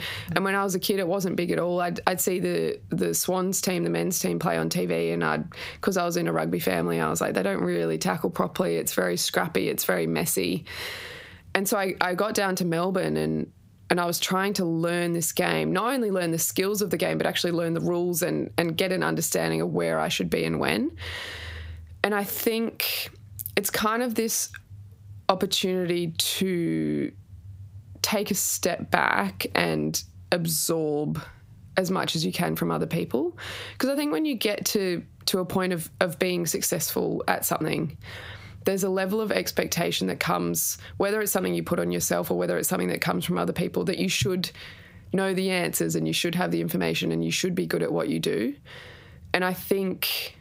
and when I was a kid, it wasn't big at all. I'd, I'd see the the Swans team, the men's team play on TV and I' because I was in a rugby family, I was like, they don't really tackle properly. It's very scrappy, it's very messy. And so I, I got down to Melbourne and and I was trying to learn this game, not only learn the skills of the game but actually learn the rules and and get an understanding of where I should be and when. And I think it's kind of this opportunity to take a step back and absorb as much as you can from other people. Cause I think when you get to to a point of, of being successful at something, there's a level of expectation that comes, whether it's something you put on yourself or whether it's something that comes from other people, that you should know the answers and you should have the information and you should be good at what you do. And I think